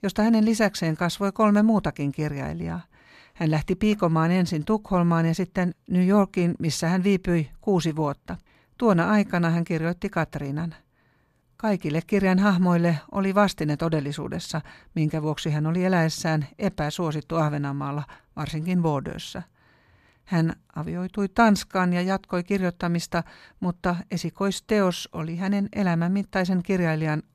josta hänen lisäkseen kasvoi kolme muutakin kirjailijaa. Hän lähti piikomaan ensin Tukholmaan ja sitten New Yorkiin, missä hän viipyi kuusi vuotta. Tuona aikana hän kirjoitti Katriinan. Kaikille kirjan hahmoille oli vastine todellisuudessa, minkä vuoksi hän oli eläessään epäsuosittu Ahvenanmaalla, varsinkin Vodössä. Hän avioitui Tanskaan ja jatkoi kirjoittamista, mutta esikoisteos oli hänen elämänmittaisen kirjailijan